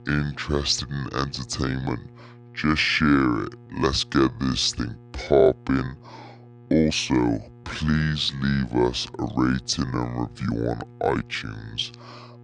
interested in entertainment. Just share it. Let's get this thing popping. Also, please leave us a rating and review on iTunes.